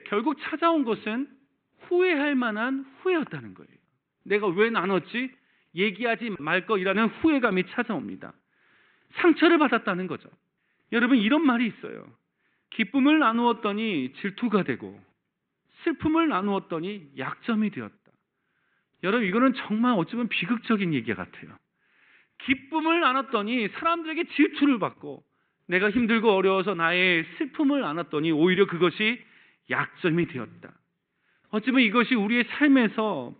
결국 찾아온 것은 후회할 만한 후회였다는 거예요. 내가 왜 나눴지? 얘기하지 말 거이라는 후회감이 찾아옵니다 상처를 받았다는 거죠 여러분 이런 말이 있어요 기쁨을 나누었더니 질투가 되고 슬픔을 나누었더니 약점이 되었다 여러분 이거는 정말 어쩌면 비극적인 얘기 같아요 기쁨을 나눴더니 사람들에게 질투를 받고 내가 힘들고 어려워서 나의 슬픔을 나눴더니 오히려 그것이 약점이 되었다 어쩌면 이것이 우리의 삶에서